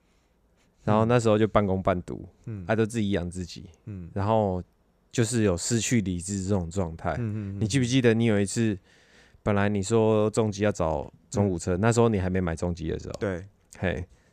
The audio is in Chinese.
，然后那时候就半工半读，他、嗯啊、都自己养自己、嗯，然后就是有失去理智这种状态、嗯。你记不记得你有一次？本来你说中吉要找中午车、嗯，那时候你还没买中吉的时候，对，